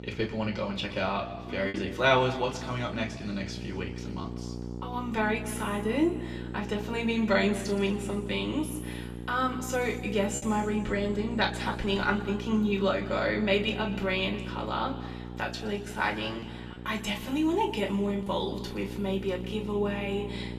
if people want to go and check out fairies mm-hmm. eat flowers, what's coming up next in the next few weeks and months? Oh, I'm very excited. I've definitely been brainstorming some things. Um, so yes, my rebranding that's happening. I'm thinking new logo, maybe a brand colour. That's really exciting. I definitely want to get more involved with maybe a giveaway,